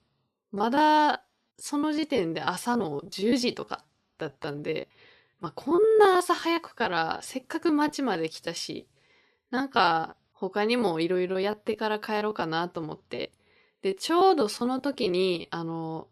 まだその時点で朝の10時とかだったんで、まあこんな朝早くからせっかく街まで来たし、なんか他にもいろいろやってから帰ろうかなと思って。で、ちょうどその時に、あの